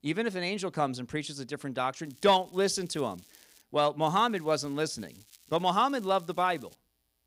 even if an angel comes and preaches a different doctrine, don't listen to him. Well, Muhammad wasn't listening. But Muhammad loved the Bible.